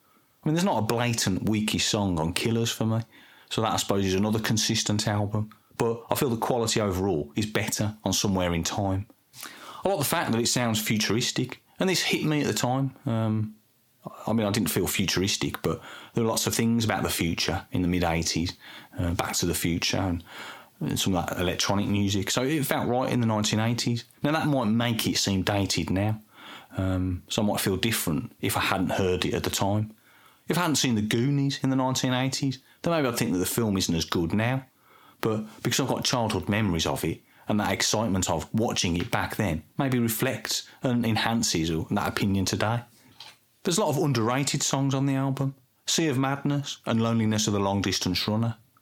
I mean, there's not a blatant, weakish song on Killers for me, so that, I suppose, is another consistent album. But I feel the quality overall is better on Somewhere in Time. I like the fact that it sounds futuristic, and this hit me at the time. Um, I mean, I didn't feel futuristic, but there were lots of things about the future in the mid-'80s, uh, Back to the Future, and some of that electronic music. So it felt right in the 1980s. Now, that might make it seem dated now, um, so I might feel different if I hadn't heard it at the time. If I hadn't seen The Goonies in the 1980s, then maybe I'd think that the film isn't as good now. But because I've got childhood memories of it, and that excitement of watching it back then, maybe reflects and enhances that opinion today. There's a lot of underrated songs on the album. Sea of Madness and Loneliness of the Long Distance Runner.